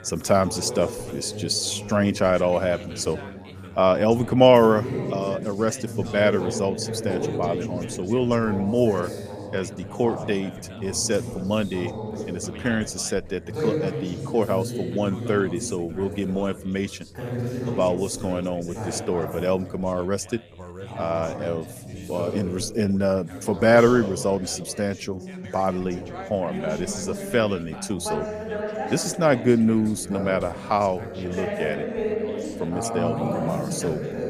sometimes this stuff is just strange how it all happens. So, uh, Elvin Kamara uh, arrested for batter results substantial bodily harm. So we'll learn more as the court date is set for Monday, and his appearance is set at the cl- at the courthouse for 1.30. So we'll get more information about what's going on with this story. But Elvin Kamara arrested. Uh, of uh, in in uh for battery resulting substantial bodily harm. Now this is a felony too, so this is not good news no matter how you look at it. From Mister Elvin Kamara, so